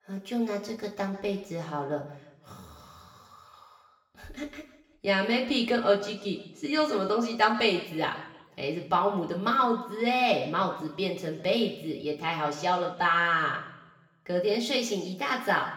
啊，就拿这个当被子好了。哈哈，亚美皮跟奥吉吉是用什么东西当被子啊？哎、欸，是保姆的帽子哎，帽子变成被子也太好笑了吧！隔天睡醒一大早